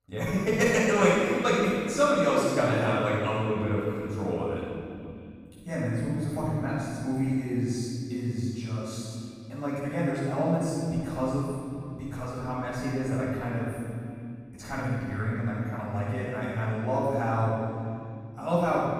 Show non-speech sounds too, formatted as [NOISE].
Yeah. [LAUGHS] like like somebody else has gotta have like a little bit of a control of it. Yeah, man, this movie's a fucking mess. This movie is is just and like again, there's elements because of because of how messy it is that I kind of it's kind of endearing and like I kinda like it and I and I love how I love how